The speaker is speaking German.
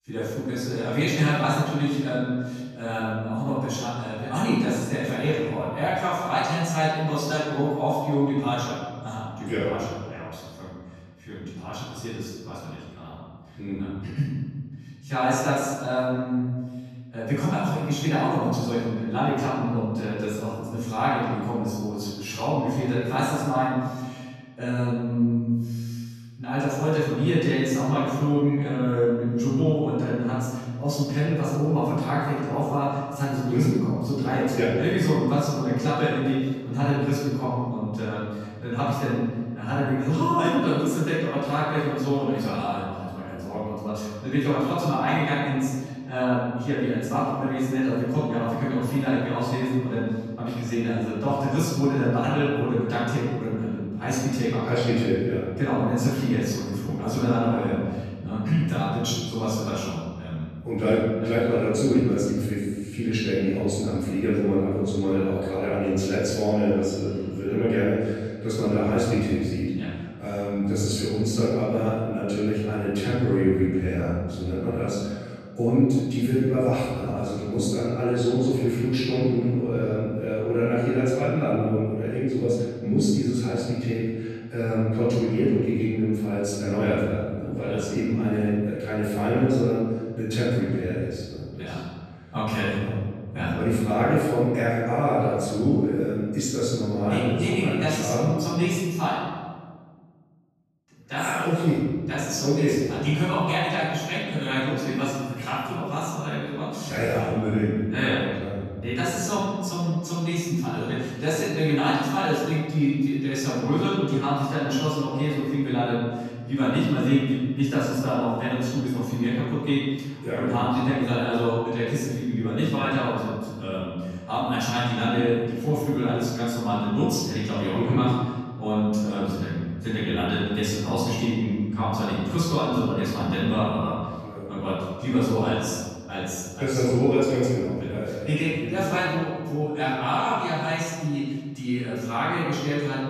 f- wie der Flug ist. Äh, Aviation Herald weiß natürlich ähm, ähm, auch noch, ah Bescha- äh, nee, das ist der FAA-Report. Aircraft right-hand side in broke off during departure. Aha, during departure. Ja. Naja, ob es für, für einen departure passiert ist, weiß man nicht, keine Ahnung. Hm. Ja? Ich heiße das. Ähm, wir kommen ja auch irgendwie später auch noch zu solchen Landeklappen und äh, das, ist auch, das ist eine Frage, die gekommen ist, wo es Schrauben gefehlt hat. Ich weiß, dass mein ähm ein alter Freund der Familie, der ist auch mal geflogen äh, mit dem Jumbo und dann hat es aus so einem Panel, was oben auf der Tragfläche drauf war, das hatte so einen mhm. Riss bekommen, so ein Exemplare ja. irgendwie so, ein, weißt du, so eine Klappe irgendwie und hat einen Riss bekommen und, äh, und dann habe ich dann ja, hat er mir gesagt, oh, ich habe da einen Riss entdeckt auf der Tragfläche und so und dann ich sage, ah, mach dir jetzt mal keine Sorgen und sowas und dann bin ich aber trotzdem mal reingegangen ins ähm, hier wie ins WAP oder wie es nennt also wir konnten ja auch, wir können ja auch Fehler irgendwie auslesen und dann habe ich gesehen also doch der Riss wurde dann behandelt wurde mit Ducktape oder mit Speed High-Speed-Tape High-Speed-Tape, Tape ja genau und dann ist der Flieger ist zurückgeflogen. Also mit anderen Worten, ja, ja. ne, da wird sowas wird da schon. Ähm, und da gleich äh. mal dazu, ich meine, es gibt viele Stellen, die außen am Flieger, wo man ab und zu mal auch gerade an den Slats vorne, das mhm. wird immer gerne, dass man da Highspeed-Tape sieht. Ja. Ähm, das ist für uns dann aber natürlich eine Temporary Repair, so nennt man das. Und die wird überwacht, ne? Also du musst dann alle so und so viele Flugstunden ähm, äh, oder nach jeder zweiten Landung oder irgend sowas muss dieses High-Speed-Tape ähm, kontrolliert und gegebenenfalls erneuert werden. Ne? Weil ja. das eben eine, keine Final, sondern eine Temp Repair ist. Ne? Das, ja. Okay. Ne? Aber die Frage von RA dazu: äh, ist das normal nee, mit nee, so nee, einem nee, Schaden? Nein, nein, nein, das ist zum, zum nächsten Fall. Das ah, okay. Das ist zum okay. nächsten Fall. Den können wir auch gerne gleich besprechen, können wir gleich loslegen, was für Kraft du noch hast oder irgendwie sowas. Ja, ja, unbedingt. Ja, ja, ja klar. Nee, das ist zum, zum, zum nächsten Fall. Also der, das, der United-Fall, das Ding, die, die, der ist zerbröselt und die haben sich dann entschlossen, okay, so fliegen wir leider lieber nicht. Mal sehen, wie, nicht, dass es da noch während des Fluges noch viel mehr kaputt geht. Ja, und genau. haben sich dann gesagt, also mit der Kiste fliegen wir lieber nicht weiter und sind, ähm, haben anscheinend die, Lande, die Vorflügel alles ganz normal benutzt. Hätte ich, glaube ich, auch mhm. gemacht und äh, sind dann sind da gelandet gestern ausgestiegen kam zwar nicht in Frisco an sondern erstmal in Denver aber ja. oh Gott lieber so als als, als besser als so. so als ganz genau, genau. Ja, ja, ja. Nee, der, der Fall. Fall wo wo RA wie er heißt die die äh, Frage gestellt hat